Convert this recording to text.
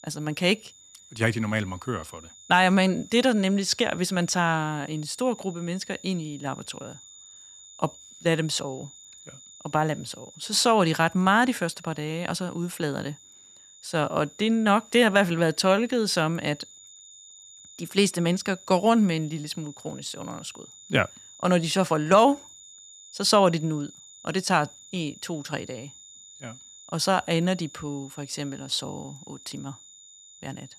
Altså, man kan ikke... De har ikke de normale markører for det. Nej, men det, der nemlig sker, hvis man tager en stor gruppe mennesker ind i laboratoriet og lader dem sove, ja. og bare lader dem sove, så sover de ret meget de første par dage, og så udflader det. Så og det er nok... Det har i hvert fald været tolket som, at de fleste mennesker går rundt med en lille smule ligesom, kronisk søvnunderskud. Ja. Og når de så får lov, så sover de den ud. Og det tager i to-tre dage. Ja. Og så ender de på for eksempel at sove otte timer hver nat.